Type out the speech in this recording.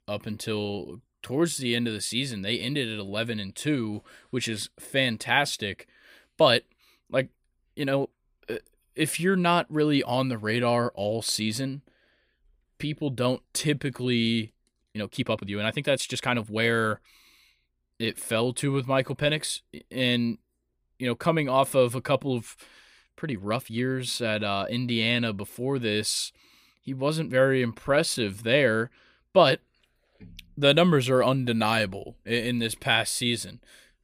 up until towards the end of the season. They ended at eleven and two, which is fantastic. But like you know, if you're not really on the radar all season, people don't typically you know keep up with you, and I think that's just kind of where it fell to with Michael Penix, and you know coming off of a couple of. Pretty rough years at uh, Indiana before this. He wasn't very impressive there, but the numbers are undeniable in, in this past season.